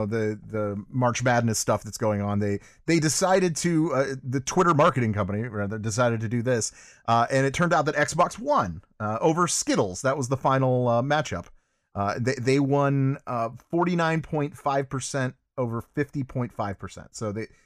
the the March Madness stuff that's going on. They they decided to uh, the Twitter marketing company rather decided to do this, uh, and it turned out that Xbox won uh, over Skittles. That was the final uh, matchup. Uh, they they won uh, forty nine point five percent over fifty point five percent. So they